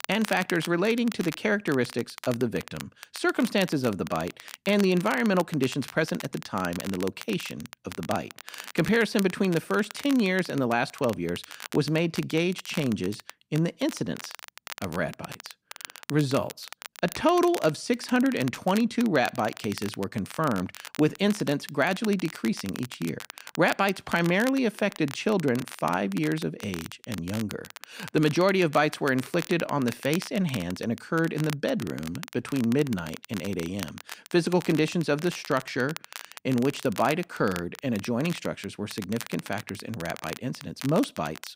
and factors relating to the characteristics of the victim, circumstances of the bite, and the environmental conditions present at the time and the location of the bite. Comparison between the first 10 years and the last 12 years was made to gauge changes in the incidence of rat bites. Results. A total of 622 rat bite cases were confirmed, with incidents gradually decreasing each year. Rat bites primarily affected children 5 years of age and younger. The majority of bites were inflicted on the face and hands and occurred in the bedroom between midnight and 8 a.m. Physical conditions of the structure in which the bite occurred and adjoining structures were significant factors in rat bite incidents. Most bites